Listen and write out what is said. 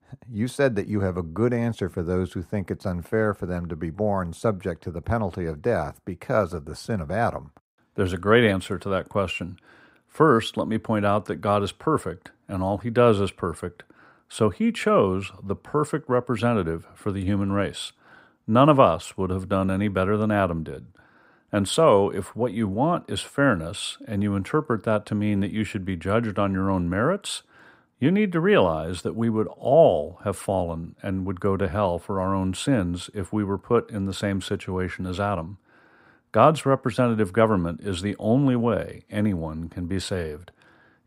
You said that you have a good answer for those who think it's unfair for them to be born subject to the penalty of death because of the sin of Adam. There's a great answer to that question. First, let me point out that God is perfect, and all he does is perfect. So he chose the perfect representative for the human race. None of us would have done any better than Adam did. And so, if what you want is fairness, and you interpret that to mean that you should be judged on your own merits, you need to realize that we would all have fallen and would go to hell for our own sins if we were put in the same situation as Adam. God's representative government is the only way anyone can be saved.